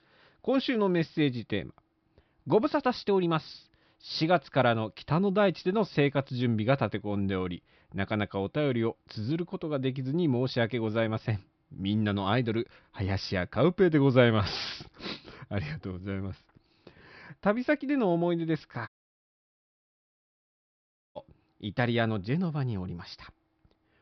。今週のメッセージテーマ、ご無沙汰しております。4月からの北の大地での生活準備が立て込んでおりなかなかお便りを綴ることができずに申し訳ございませんみんなのアイドル林家カウペイでございます ありがとうございます旅先での思い出ですか頃イタリアのジェノバにおりました